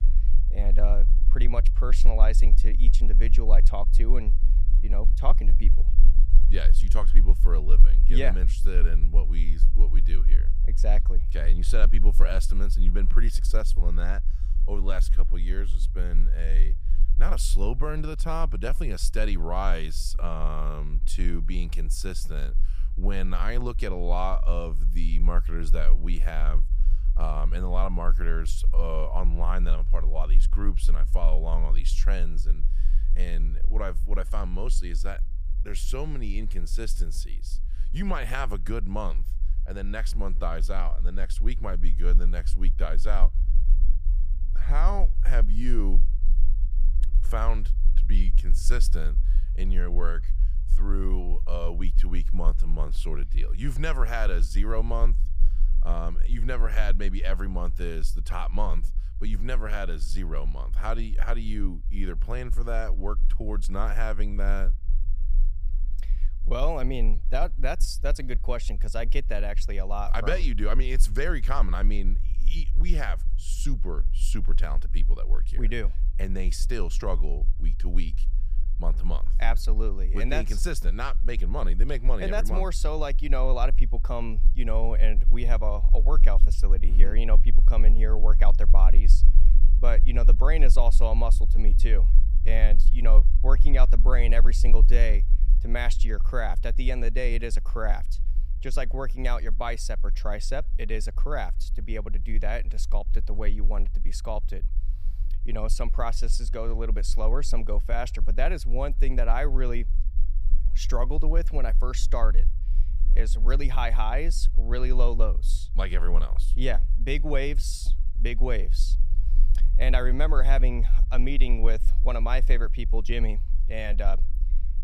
and uh, pretty much personalizing to each individual I talk to and, you know, talking to people. Yes, yeah, so you talk to people for a living, get yeah. them interested in what we what we do here. Exactly. Okay, and you set up people for estimates, and you've been pretty successful in that over the last couple of years. It's been a not a slow burn to the top, but definitely a steady rise um, to being consistent. When I look at a lot of the marketers that we have, um, and a lot of marketers uh, online that I'm a part of, a lot of these groups, and I follow along all these trends, and and what I've what I found mostly is that. There's so many inconsistencies. You might have a good month, and then next month dies out, and the next week might be good, and the next week dies out. How have you found to be consistent in your work through a week to week, month to month sort of deal? You've never had a zero month. Um, you've never had maybe every month is the top month, but you've never had a zero month. How do you, how do you either plan for that, work towards not having that? Well, I mean, that that's that's a good question because I get that actually a lot. From, I bet you do. I mean, it's very common. I mean, we have super, super talented people that work here. We do. And they still struggle week to week, month to month. Absolutely. And they're consistent, not making money. They make money. And every that's month. more so like, you know, a lot of people come, you know, and we have a, a workout facility mm-hmm. here. You know, people come in here, work out their bodies. But, you know, the brain is also a muscle to me, too. And, you know, working out the brain every single day to master your craft at the end of the day it is a craft just like working out your bicep or tricep it is a craft to be able to do that and to sculpt it the way you want it to be sculpted you know some processes go a little bit slower some go faster but that is one thing that i really struggled with when i first started is really high highs really low lows like everyone else yeah big waves big waves and i remember having a meeting with one of my favorite people jimmy and uh